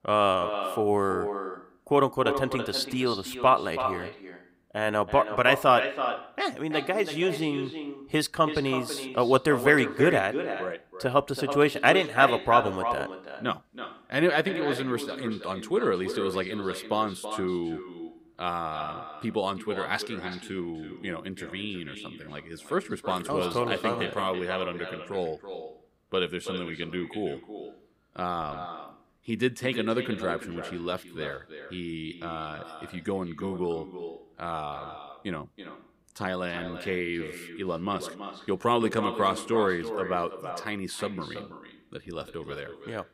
uh for quote unquote attempting to steal the spotlight here and uh, but i thought yeah i mean the guy's using his company's uh, what they're very good at right. to help the situation i didn't have a problem with that no and i think it was in, in on twitter at least it was like in response to uh, people on Twitter asking him to, you know, intervene or something. Like his first response I was, was totally "I think like they it. probably have it under control, but if there's something we can do, cool." Um, he did take another contraption, which he left there. He, uh, if you go and Google, uh, you know, Thailand cave Elon Musk, you'll probably come across stories about the tiny submarine that he left over there. Yeah.